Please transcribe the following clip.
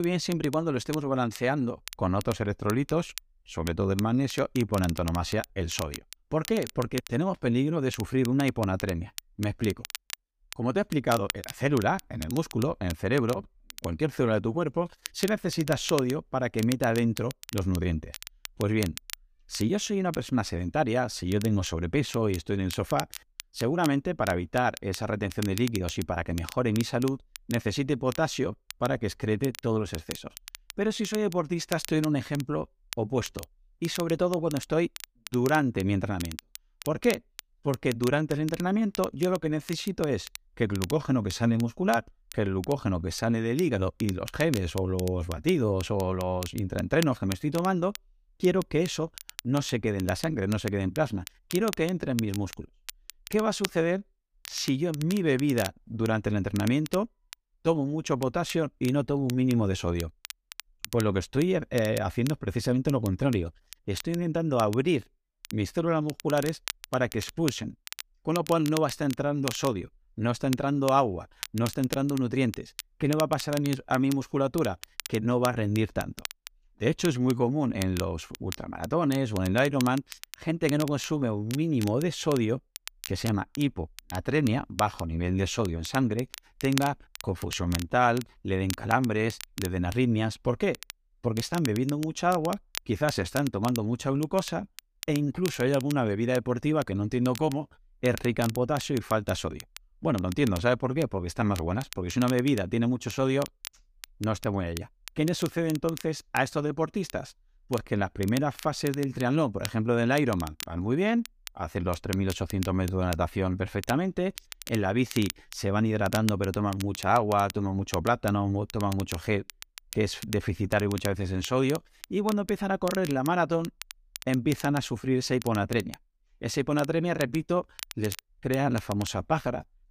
bien siempre y cuando lo estemos balanceando con otros electrolitos, sobre todo el magnesio, y por antonomasia el sodio. ¿Por qué? Porque tenemos peligro de sufrir una hiponatremia. Me explico. Como te he explicado en la célula, en el músculo, en el cerebro cualquier célula de tu cuerpo, se necesita sodio para que meta adentro los nutrientes. Pues bien, si yo soy una persona sedentaria, si yo tengo sobrepeso y estoy en el sofá, seguramente para evitar esa retención de líquidos y para que mejore mi salud, necesite potasio para que excrete todos los excesos. Pero si soy deportista, estoy en un ejemplo opuesto. Y sobre todo cuando estoy durante mi entrenamiento. ¿Por qué? Porque durante el entrenamiento yo lo que necesito es... Que el glucógeno que sale muscular, que el glucógeno que sale del hígado y los genes o los batidos o los intraentrenos que me estoy tomando, quiero que eso no se quede en la sangre, no se quede en plasma. Quiero que entre en mis músculos. ¿Qué va a suceder si yo en mi bebida durante el entrenamiento tomo mucho potasio y no tomo un mínimo de sodio? Pues lo que estoy eh, haciendo es precisamente lo contrario. Estoy intentando abrir mis células musculares para que expulsen, con lo cual no va a estar entrando sodio. No está entrando agua, no está entrando nutrientes. ¿Qué no va a pasar a mi, a mi musculatura? Que no va a rendir tanto. De hecho, es muy común en los ultramaratones o en el Ironman, gente que no consume un mínimo de sodio, que se llama hipoatrenia, bajo nivel de sodio en sangre, tenga confusión mental, le den calambres, le den arritmias. ¿Por qué? Porque están bebiendo mucha agua, quizás están tomando mucha glucosa e incluso hay alguna bebida deportiva que no entiendo cómo, es rica en potasio y falta sodio. Bueno, lo no entiendo, ¿sabes por qué? Porque están más buenas, porque si una bebida tiene mucho sodio, no está buena ella ¿Qué les sucede entonces a estos deportistas? Pues que en las primeras fases del triatlón, por ejemplo del Ironman, van muy bien, hacen los 3.800 metros de natación perfectamente, en la bici se van hidratando pero toman mucha agua, toman mucho plátano, toman mucho gel, que es deficitario muchas veces en sodio, y cuando empiezan a correr la maratón, empiezan a sufrir esa hiponatremia. Esa hiponatremia, repito, les crea la famosa pájara.